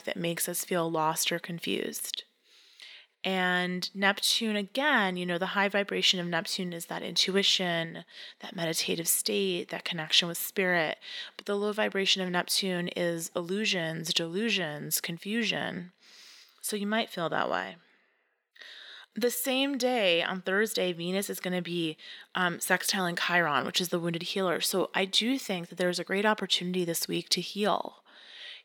that makes us feel lost or confused. And Neptune, again, you know, the high vibration of Neptune is that intuition, that meditative state, that connection with spirit. But the low vibration of Neptune is illusions, delusions, confusion. So you might feel that way. The same day on Thursday, Venus is going to be um, sextile and Chiron, which is the wounded healer. So I do think that there's a great opportunity this week to heal,